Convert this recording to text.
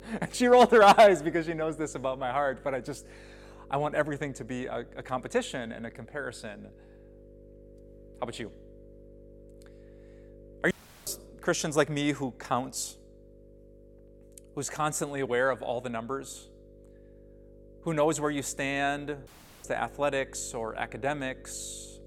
and she rolled her eyes because she knows this about my heart, but I just I want everything to be a, a competition and a comparison. How about you? Are those Christians like me who counts who's constantly aware of all the numbers? Who knows where you stand comes to athletics or academics